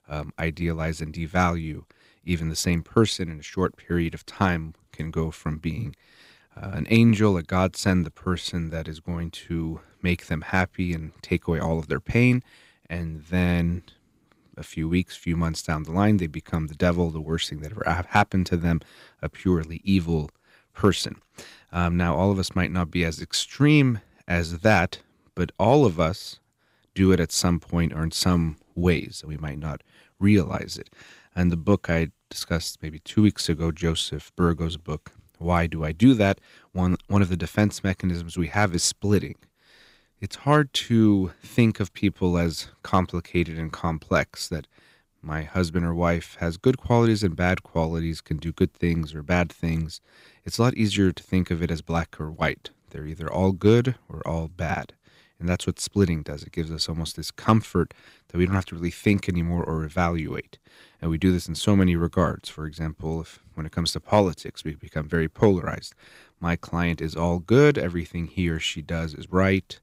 um, idealize and devalue. Even the same person in a short period of time can go from being. Uh, an angel, a godsend, the person that is going to make them happy and take away all of their pain, and then a few weeks, few months down the line, they become the devil, the worst thing that ever happened to them, a purely evil person. Um, now, all of us might not be as extreme as that, but all of us do it at some point or in some ways, and we might not realize it. And the book I discussed maybe two weeks ago, Joseph Burgos' book why do i do that one one of the defense mechanisms we have is splitting it's hard to think of people as complicated and complex that my husband or wife has good qualities and bad qualities can do good things or bad things it's a lot easier to think of it as black or white they're either all good or all bad and that's what splitting does it gives us almost this comfort that we don't have to really think anymore or evaluate and we do this in so many regards for example if when it comes to politics we become very polarized my client is all good everything he or she does is right